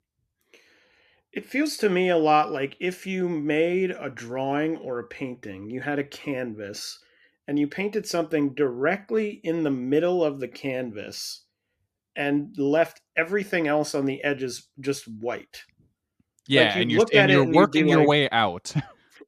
It feels to me a lot like if you made a drawing or a painting, you had a canvas and you painted something directly in the middle of the canvas and left everything else on the edges just white. Yeah, like and you're, and it you're and working like, your way out.